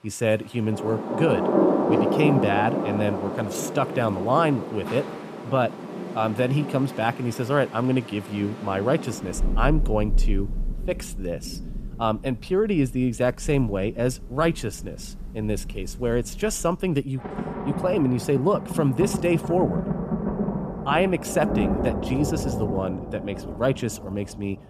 He said humans were good. We became bad, and then we're kind of stuck down the line with it, but. Um, then he comes back and he says all right i'm going to give you my righteousness i'm going to fix this um, and purity is the exact same way as righteousness in this case where it's just something that you, you claim and you say look from this day forward i am accepting that jesus is the one that makes me righteous or makes me